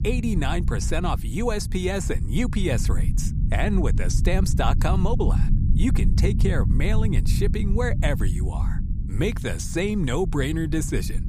89% off USPS and UPS rates. And with the Stamps.com mobile app, you can take care of mailing and shipping wherever you are. Make the same no brainer decision